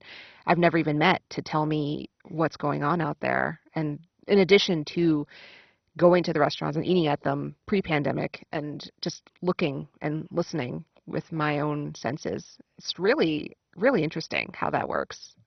I've never even met to tell me what's going on out there. And in addition to going to the restaurants and eating at them pre pandemic and just looking and listening with my own senses, it's really, really interesting how that works.